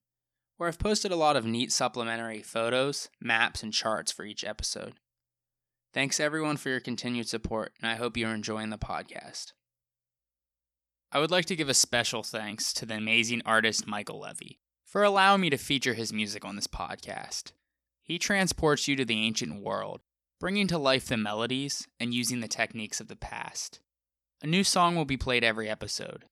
where I've posted a lot of neat supplementary photos, maps, and charts for each episode. Thanks everyone for your continued support, and I hope you're enjoying the podcast. I would like to give a special thanks to the amazing artist Michael Levy for allowing me to feature his music on this podcast. He transports you to the ancient world, bringing to life the melodies and using the techniques of the past. A new song will be played every episode.